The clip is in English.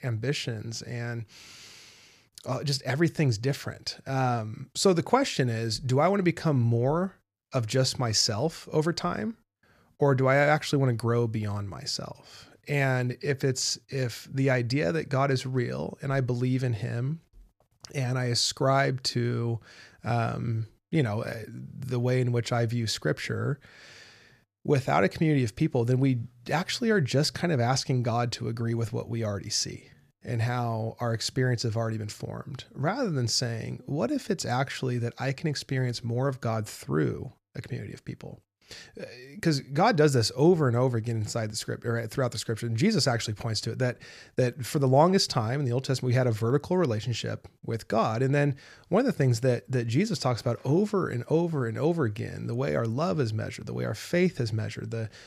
ambitions and oh, just everything's different. Um, so the question is, do I want to become more? of just myself over time or do I actually want to grow beyond myself? And if it's if the idea that God is real and I believe in him and I ascribe to um you know the way in which I view scripture without a community of people then we actually are just kind of asking God to agree with what we already see and how our experience have already been formed rather than saying what if it's actually that I can experience more of God through a community of people. Because uh, God does this over and over again inside the script throughout the scripture. And Jesus actually points to it that that for the longest time in the old testament we had a vertical relationship with God. And then one of the things that that Jesus talks about over and over and over again, the way our love is measured, the way our faith is measured, the